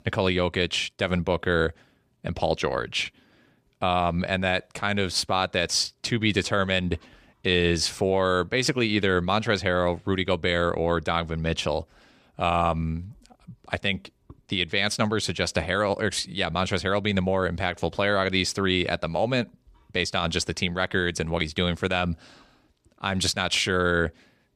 Nikola Jokic, Devin Booker, and Paul George, um, and that kind of spot that's to be determined is for basically either Montrez Harrell, Rudy Gobert, or Donovan Mitchell. Um, I think the advanced numbers suggest a Harrell, or, yeah, Montrez Harrell being the more impactful player out of these three at the moment, based on just the team records and what he's doing for them i'm just not sure